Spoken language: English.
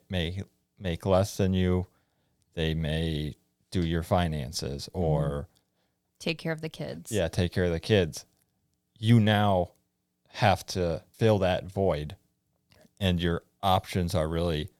may make less than you, they may do your finances or take care of the kids. Yeah, take care of the kids. You now have to fill that void, and you're options are really